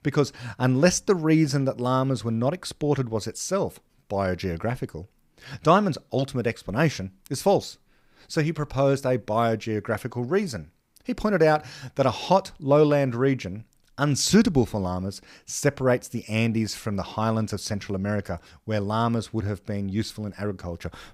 because unless the reason that llamas were not exported was itself biogeographical, Diamond's ultimate explanation is false. So he proposed a biogeographical reason. He pointed out that a hot lowland region. Unsuitable for llamas, separates the Andes from the highlands of Central America, where llamas would have been useful in agriculture.